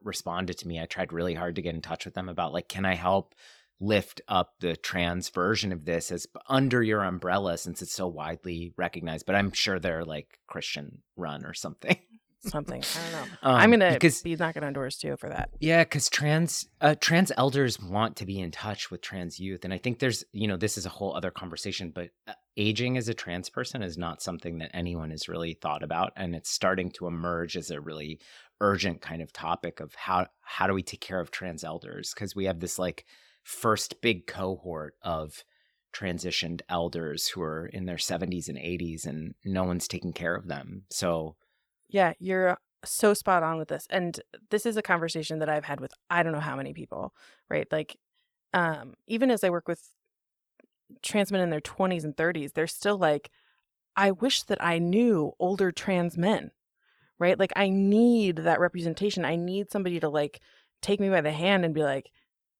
responded to me. I tried really hard to get in touch with them about like, can I help lift up the trans version of this as under your umbrella since it's so widely recognized, but I'm sure they're like Christian run or something. Something I don't know. Um, I'm gonna because he's not gonna endorse too for that. Yeah, because trans uh, trans elders want to be in touch with trans youth, and I think there's you know this is a whole other conversation. But aging as a trans person is not something that anyone has really thought about, and it's starting to emerge as a really urgent kind of topic of how how do we take care of trans elders because we have this like first big cohort of transitioned elders who are in their 70s and 80s, and no one's taking care of them, so yeah you're so spot on with this and this is a conversation that i've had with i don't know how many people right like um even as i work with trans men in their 20s and 30s they're still like i wish that i knew older trans men right like i need that representation i need somebody to like take me by the hand and be like